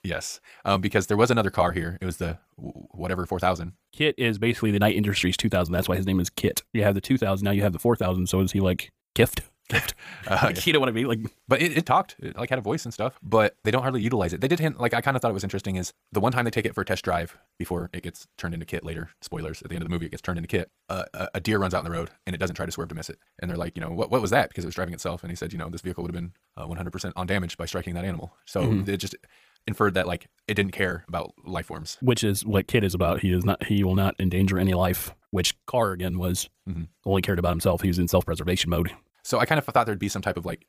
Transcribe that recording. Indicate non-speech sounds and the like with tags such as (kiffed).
yes Um, because there was another car here it was the w- whatever 4000 kit is basically the night industries 2000 that's why his name is kit you have the 2000 now you have the 4000 so is he like Kift? (laughs) (kiffed)? Uh (laughs) like, yeah. you know what i mean like but it, it talked, it like had a voice and stuff. But they don't hardly utilize it. They did hint. Like I kind of thought it was interesting. Is the one time they take it for a test drive before it gets turned into Kit later. Spoilers at the end of the movie, it gets turned into Kit. Uh, a a deer runs out in the road, and it doesn't try to swerve to miss it. And they're like, you know, what what was that? Because it was driving itself. And he said, you know, this vehicle would have been one hundred percent on damage by striking that animal. So mm-hmm. it just inferred that like it didn't care about life forms which is what kit is about he is not he will not endanger any life which carr again was mm-hmm. only cared about himself he was in self-preservation mode so i kind of thought there'd be some type of like